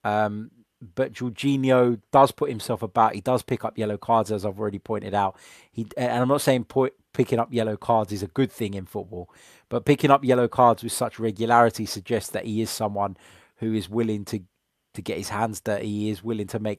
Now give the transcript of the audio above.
um, but Jorginho does put himself about. He does pick up yellow cards, as I've already pointed out. He and I'm not saying po- picking up yellow cards is a good thing in football, but picking up yellow cards with such regularity suggests that he is someone who is willing to. To get his hands dirty, he is willing to